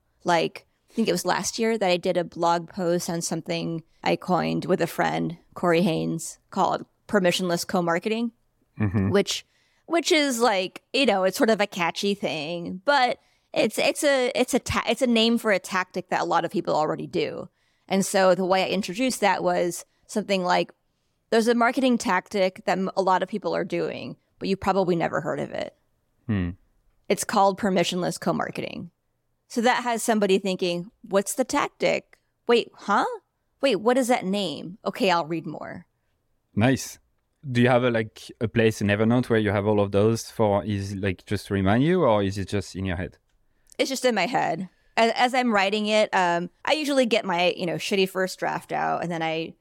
Like I think it was last year that I did a blog post on something I coined with a friend, Corey Haynes, called permissionless co-marketing. Mm-hmm. Which which is like, you know, it's sort of a catchy thing, but it's it's a it's a, ta- it's a name for a tactic that a lot of people already do. And so the way I introduced that was something like there's a marketing tactic that a lot of people are doing, but you probably never heard of it. Hmm. It's called permissionless co-marketing. So that has somebody thinking, what's the tactic? Wait, huh? Wait, what is that name? Okay, I'll read more. Nice. Do you have a like a place in Evernote where you have all of those for? Is like just to remind you, or is it just in your head? It's just in my head. As, as I'm writing it, um, I usually get my you know shitty first draft out, and then I